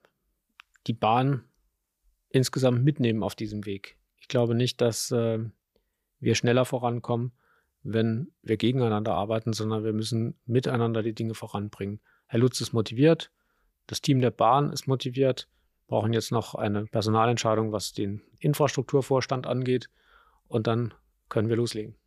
die Bahn insgesamt mitnehmen auf diesem Weg. Ich glaube nicht, dass wir schneller vorankommen, wenn wir gegeneinander arbeiten, sondern wir müssen miteinander die Dinge voranbringen. Herr Lutz ist motiviert, das Team der Bahn ist motiviert, brauchen jetzt noch eine Personalentscheidung, was den Infrastrukturvorstand angeht. Und dann können wir loslegen.